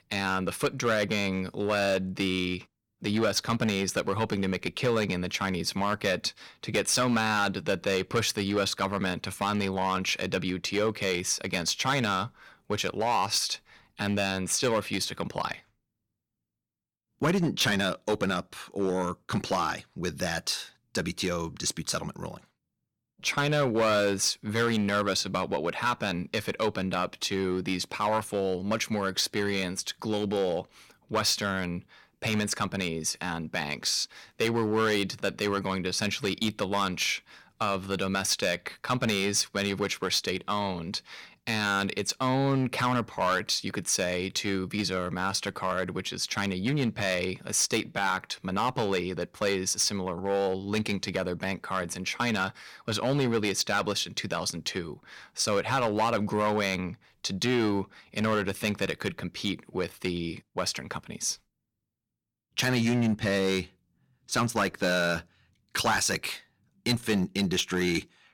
and the foot dragging led the the US companies that were hoping to make a killing in the Chinese market to get so mad that they pushed the US government to finally launch a WTO case against China which it lost and then still refused to comply why didn't China open up or comply with that WTO dispute settlement ruling? China was very nervous about what would happen if it opened up to these powerful, much more experienced global western payments companies and banks. They were worried that they were going to essentially eat the lunch of the domestic companies, many of which were state-owned, and its own counterpart, you could say, to Visa or Mastercard, which is China UnionPay, a state-backed monopoly that plays a similar role linking together bank cards in China, was only really established in 2002. So it had a lot of growing to do in order to think that it could compete with the western companies. China UnionPay sounds like the classic infant industry